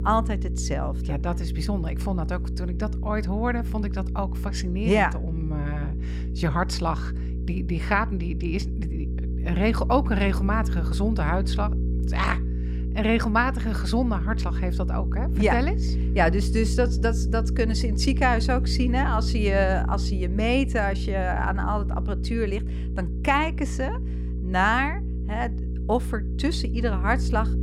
altijd hetzelfde. Ja, dat is bijzonder. Ik vond dat ook, toen ik dat ooit hoorde, vond ik dat ook fascinerend ja. om uh, je hartslag, die, die gaat, die, die is. Een regel, ook een regelmatige gezonde huidslag. Ah, een regelmatige gezonde hartslag heeft dat ook. Hè? Vertel ja. eens. Ja, dus, dus dat, dat, dat kunnen ze in het ziekenhuis ook zien. Hè? Als, ze je, als ze je meten, als je aan al het apparatuur ligt, dan kijken ze naar. Hè, of er tussen iedere hartslag